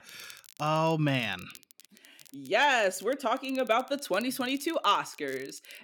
oh, man. Yes, we're talking about the 2022 Oscars.